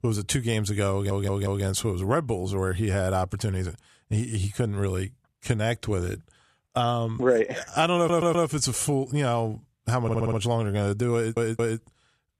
It was it two games ago against what was Red Bulls, where he had opportunities. And he he couldn't really connect with it. Um, right. I don't know if it's a full, you know, how much longer they're going to do it.